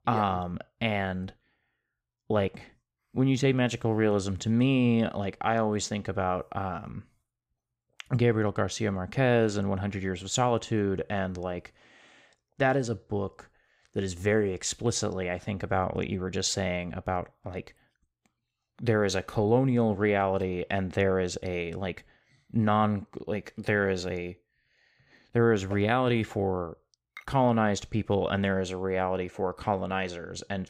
yeah. um and like when you say magical realism to me like i always think about um, gabriel garcia-marquez and 100 years of solitude and like that is a book that is very explicitly i think about what you were just saying about like there is a colonial reality and there is a like non like there is a there is reality for colonized people and there is a reality for colonizers and